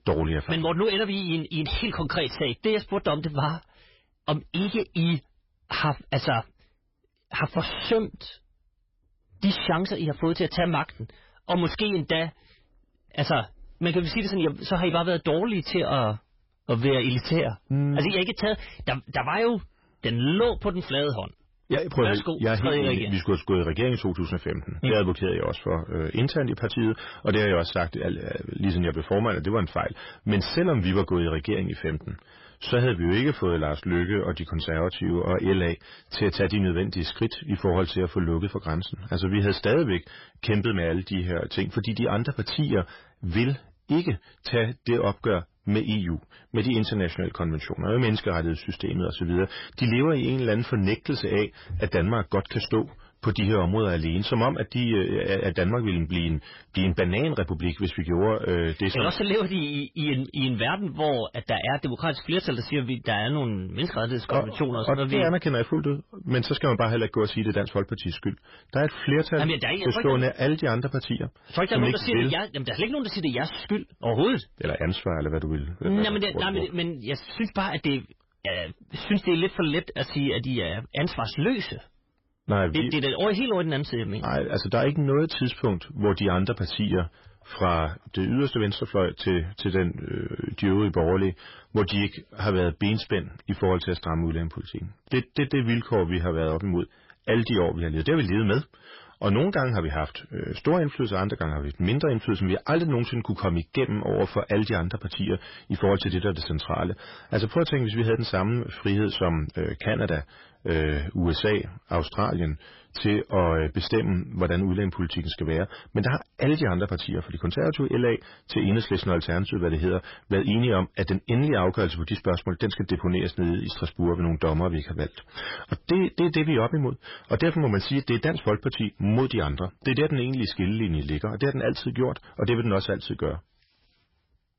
dårlige erfaringer. Men hvor nu ender vi i en, i en helt konkret sag. Det, jeg spurgte dig om, det var, om ikke I har, altså, har forsømt de chancer, I har fået til at tage magten, og måske endda altså, man kan vi sige det sådan, så har I bare været dårlige til at, at være elitære? Mm. Altså, I har ikke taget... Der, der var jo... Den lå på den flade hånd. Ja, Vi skulle have gået i regering i 2015. Mm. Det advokerede jeg også for uh, internt i partiet, og det har jeg også sagt, at, ligesom jeg blev formand, at det var en fejl. Men selvom vi var gået i regering i 2015, så havde vi jo ikke fået Lars Lykke og de konservative og LA til at tage de nødvendige skridt i forhold til at få lukket for grænsen. Altså, vi havde stadigvæk kæmpet med alle de her ting, fordi de andre partier vil ikke tage det opgør med EU, med de internationale konventioner, med menneskerettighedssystemet osv. De lever i en eller anden fornægtelse af, at Danmark godt kan stå på de her områder alene, som om, at, de, at Danmark ville blive en, blive en bananrepublik, hvis vi gjorde øh, det Som... Eller også så lever de i, i, en, i en verden, hvor at der er et demokratisk flertal, der siger, at vi, der er nogle menneskerettighedskonventioner. Og, og, sådan, og det vi... anerkender jeg fuldt ud. Men så skal man bare heller ikke gå og sige, at det er Dansk Folkeparti's skyld. Der er et flertal bestående ja, der... af alle de andre partier, jeg Tror ikke, der er som nogen, der ikke siger vil... Det, jamen, der er slet ikke nogen, der siger, at det er jeres skyld overhovedet. Eller ansvar, eller hvad du vil. Nej, du... men, men jeg synes bare, at det jeg synes det er lidt for let at sige, at de er ansvarsløse. Nej, vi... det, det er over, helt over den anden side, jeg mener. Nej, altså der er ikke noget tidspunkt, hvor de andre partier, fra det yderste venstrefløj til, til den, øh, de øvrige borgerlige, hvor de ikke har været benspænd i forhold til at stramme udlændingepolitikken. Det er det, det vilkår, vi har været op imod alle de år, vi har levet. Det har vi levet med. Og nogle gange har vi haft stor indflydelse, og andre gange har vi haft mindre indflydelse, men vi har aldrig nogensinde kunne komme igennem over for alle de andre partier i forhold til det, der er det centrale. Altså prøv at tænke, hvis vi havde den samme frihed som øh, Canada. USA, Australien, til at bestemme, hvordan udlændingepolitikken skal være. Men der har alle de andre partier, fra de konservative LA til Enhedslæsen og alternativ, hvad det hedder, været enige om, at den endelige afgørelse på de spørgsmål, den skal deponeres nede i Strasbourg ved nogle dommer, vi ikke har valgt. Og det, det, er det, vi er op imod. Og derfor må man sige, at det er Dansk Folkeparti mod de andre. Det er der, den egentlige skillelinje ligger. Og det har den altid gjort, og det vil den også altid gøre.